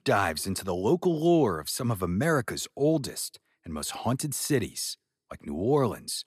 dives into the local lore of some of America's oldest and most haunted cities, like New Orleans,